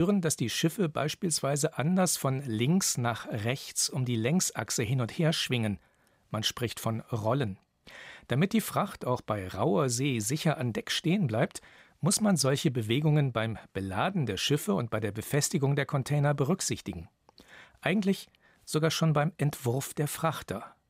dass die Schiffe beispielsweise anders von links nach rechts um die Längsachse hin und her schwingen. Man spricht von Rollen. Damit die Fracht auch bei rauer See sicher an Deck stehen bleibt, muss man solche Bewegungen beim Beladen der Schiffe und bei der Befestigung der Container berücksichtigen? Eigentlich sogar schon beim Entwurf der Frachter.